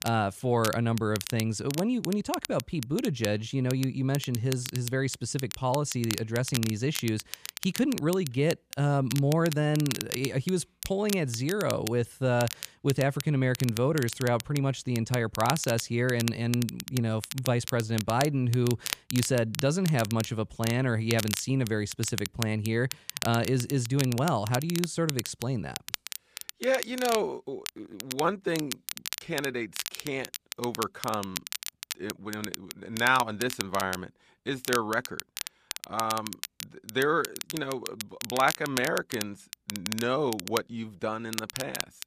for a number of things when you when you talk about Pete Buttigieg. You you know, you, you mentioned his his very specific policy addressing these issues. He couldn't really get uh, more than he was pulling at zero with uh, with African American voters throughout pretty much the entire process here. And, and you know, Vice President Biden, who you said doesn't have much of a plan or he hasn't seen a very specific plan here, uh, is is doing well. How do you sort of explain that? Yeah, you know, one thing candidates can't overcome. It, when it, now, in this environment, is their record. Um, there, you know, black Americans know what you've done in the past